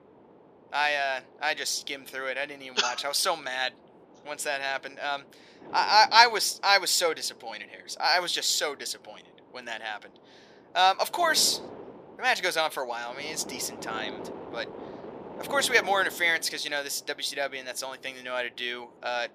i uh i just skimmed through it i didn't even watch i was so mad once that happened um I, I i was i was so disappointed harris i was just so disappointed when that happened um of course the match goes on for a while i mean it's decent timed but of course, we have more interference because, you know, this is WCW and that's the only thing they know how to do. Uh,